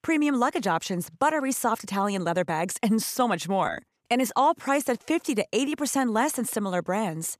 premium luggage options, buttery soft Italian leather bags, and so much more. And it's all priced at 50 to 80% less than similar brands.